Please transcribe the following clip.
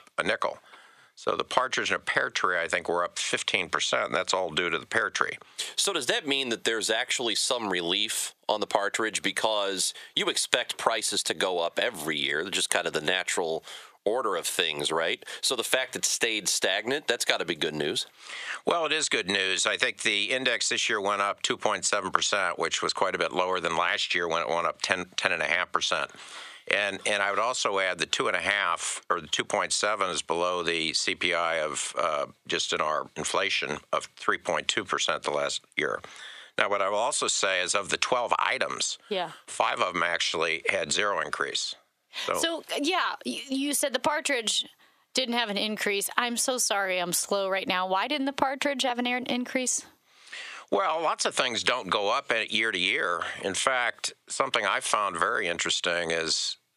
a nickel. So, the partridge and a pear tree, I think, were up 15%. And that's all due to the pear tree. So, does that mean that there's actually some relief on the partridge because you expect prices to go up every year, just kind of the natural order of things right so the fact that stayed stagnant that's got to be good news well it is good news i think the index this year went up 2.7% which was quite a bit lower than last year when it went up 10 and a half percent and and i would also add the 2.5 or the 2.7 is below the cpi of uh, just in our inflation of 3.2% the last year now what i will also say is of the 12 items yeah. five of them actually had zero increase so. so yeah, you said the partridge didn't have an increase. I'm so sorry. I'm slow right now. Why didn't the partridge have an increase? Well, lots of things don't go up year to year. In fact, something I found very interesting is